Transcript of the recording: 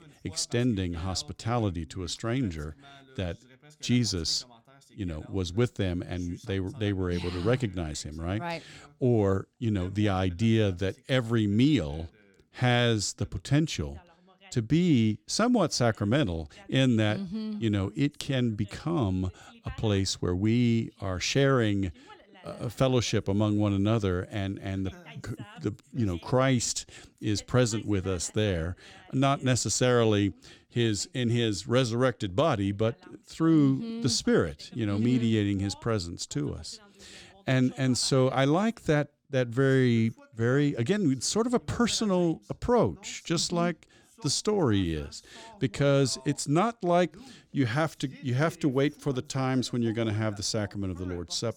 extending hospitality to a stranger that jesus you know was with them and they were, they were yeah. able to recognize him right? right or you know the idea that every meal has the potential to be somewhat sacramental in that mm-hmm. you know it can become a place where we are sharing a fellowship among one another and and the, the you know Christ is present with us there not necessarily his in his resurrected body but through mm-hmm. the spirit you know mm-hmm. mediating his presence to us and and so i like that that very very again sort of a personal approach just mm-hmm. like the story is, because it's not like you have to you have to wait for the times when you're going to have the sacrament of the Lord's